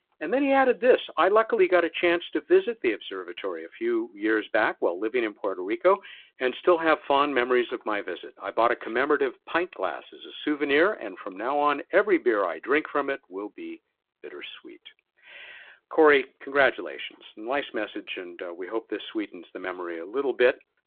and then he added this. I luckily got a chance to visit the observatory a few years back while living in Puerto Rico and still have fond memories of my visit. I bought a commemorative pint glass as a souvenir, and from now on, every beer I drink from it will be bittersweet. Corey, congratulations. Nice message, and uh, we hope this sweetens the memory a little bit.